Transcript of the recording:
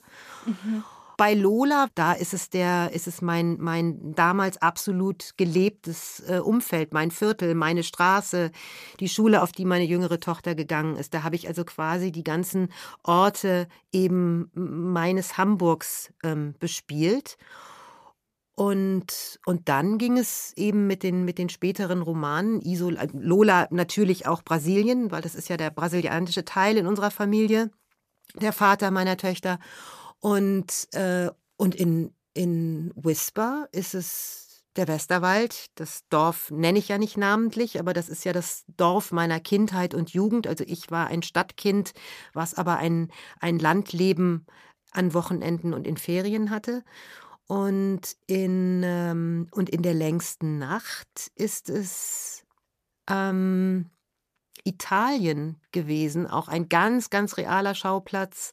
Mhm. Bei Lola da ist es der ist es mein mein damals absolut gelebtes Umfeld mein Viertel meine Straße die Schule auf die meine jüngere Tochter gegangen ist da habe ich also quasi die ganzen Orte eben meines Hamburgs äh, bespielt und und dann ging es eben mit den mit den späteren Romanen Isola, Lola natürlich auch Brasilien weil das ist ja der brasilianische Teil in unserer Familie der Vater meiner Töchter und, äh, und in, in Whisper ist es der Westerwald. Das Dorf nenne ich ja nicht namentlich, aber das ist ja das Dorf meiner Kindheit und Jugend. Also, ich war ein Stadtkind, was aber ein, ein Landleben an Wochenenden und in Ferien hatte. Und in, ähm, und in der längsten Nacht ist es ähm, Italien gewesen auch ein ganz, ganz realer Schauplatz.